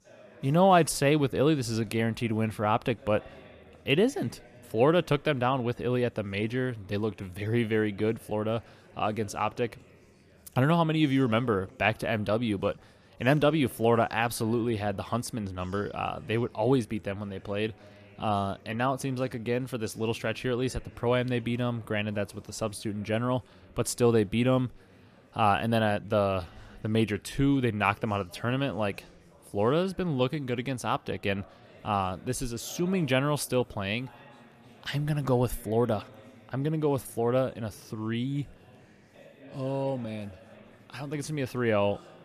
you know, I'd say with Illy, this is a guaranteed win for Optic, but it isn't. Florida took them down with Illy at the major. They looked very, very good, Florida, uh, against Optic. I don't know how many of you remember back to MW, but in MW, Florida absolutely had the Huntsman's number. Uh, they would always beat them when they played. Uh, and now it seems like, again, for this little stretch here, at least at the Pro-Am, they beat them. Granted, that's with the substitute in general, but still they beat them. Uh, and then at the the major two, they knocked them out of the tournament. Like, Florida has been looking good against OpTic and uh, this is assuming General's still playing I'm going to go with Florida. I'm going to go with Florida in a 3 Oh man. I don't think it's going to be a